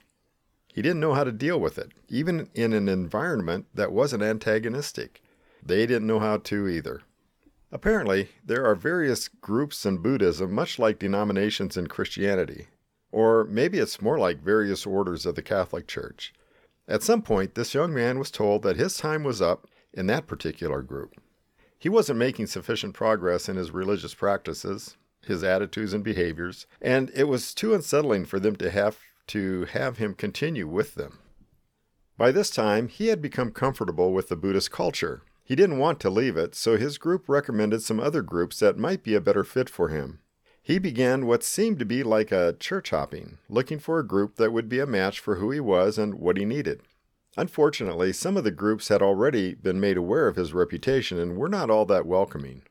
He didn't know how to deal with it, even in an environment that wasn't antagonistic. They didn't know how to either. Apparently, there are various groups in Buddhism much like denominations in Christianity, or maybe it's more like various orders of the Catholic Church. At some point, this young man was told that his time was up in that particular group. He wasn't making sufficient progress in his religious practices, his attitudes and behaviors, and it was too unsettling for them to have to have him continue with them. By this time, he had become comfortable with the Buddhist culture. He didn't want to leave it, so his group recommended some other groups that might be a better fit for him. He began what seemed to be like a church hopping, looking for a group that would be a match for who he was and what he needed. Unfortunately, some of the groups had already been made aware of his reputation and were not all that welcoming.